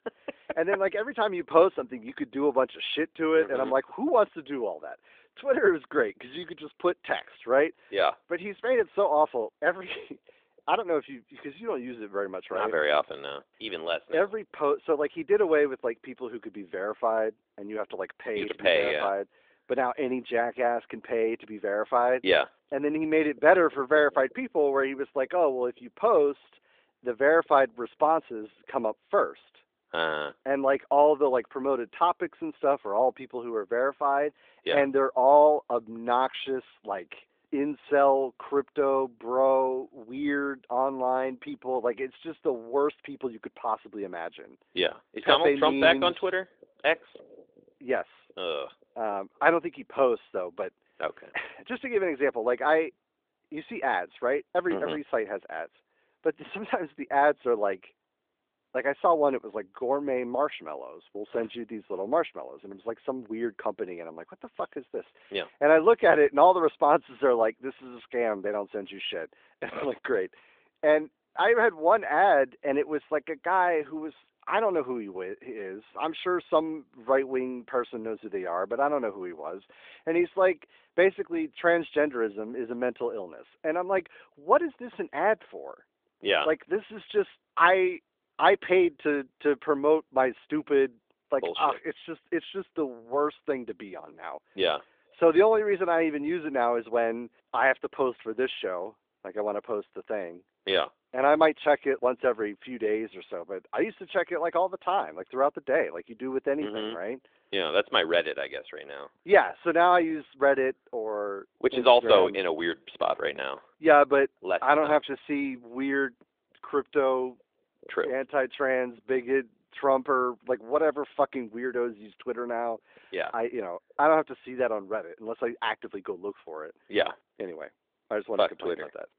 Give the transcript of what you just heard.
and then, like, every time you post something, you could do a bunch of shit to it. Mm-hmm. And I'm like, who wants to do all that? Twitter is great because you could just put text, right? Yeah. But he's made it so awful. Every. I don't know if you because you don't use it very much, right? Not very often, no. Even less. No. Every post, so like he did away with like people who could be verified, and you have to like pay you to, have to be pay, verified. Yeah. But now any jackass can pay to be verified. Yeah. And then he made it better for verified people, where he was like, "Oh well, if you post, the verified responses come up first, uh-huh. and like all the like promoted topics and stuff are all people who are verified, Yeah. and they're all obnoxious like." Incel crypto bro weird online people like it's just the worst people you could possibly imagine. Yeah, is Pepe Donald Trump memes, back on Twitter X? Yes. Ugh. Um, I don't think he posts though. But okay. Just to give an example, like I, you see ads, right? Every mm-hmm. every site has ads, but sometimes the ads are like. Like I saw one, it was like gourmet marshmallows. We'll send you these little marshmallows, and it was like some weird company. And I'm like, "What the fuck is this?" Yeah. And I look at it, and all the responses are like, "This is a scam. They don't send you shit." And I'm like, "Great." And I had one ad, and it was like a guy who was—I don't know who he is. I'm sure some right-wing person knows who they are, but I don't know who he was. And he's like, basically, transgenderism is a mental illness. And I'm like, "What is this an ad for?" Yeah. Like this is just I. I paid to to promote my stupid like uh, it's just it's just the worst thing to be on now. Yeah. So the only reason I even use it now is when I have to post for this show. Like I want to post the thing. Yeah. And I might check it once every few days or so, but I used to check it like all the time, like throughout the day, like you do with anything, mm-hmm. right? Yeah, that's my Reddit, I guess, right now. Yeah. So now I use Reddit or Which Instagram. is also in a weird spot right now. Yeah, but less I don't much. have to see weird crypto. True. Anti-trans bigot Trumper, like whatever fucking weirdos use Twitter now. Yeah. I you know, I don't have to see that on Reddit unless I actively go look for it. Yeah. Anyway, I just want to complain Twitter. about that.